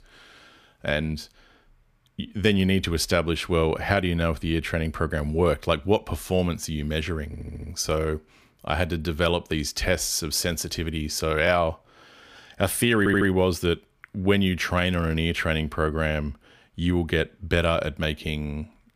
And then you need to establish well, how do you know if the ear training program worked? Like what performance are you measuring? So I had to develop these tests of sensitivity. So our our theory was that when you train on an ear training program, you will get better at making